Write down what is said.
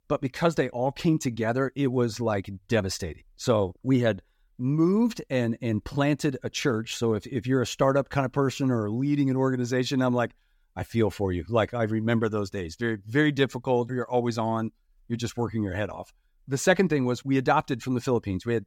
But because they all came together, it was like devastating. So we had moved and and planted a church. So if, if you're a startup kind of person or leading an organization, I'm like, I feel for you. Like I remember those days. Very, very difficult. You're always on. You're just working your head off the second thing was we adopted from the philippines we had,